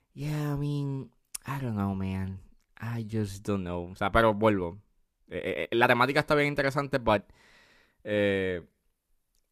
yeah, I mean, I don't know, man, I just don't know. O sea, pero vuelvo. Eh, eh, la temática está bien interesante, pero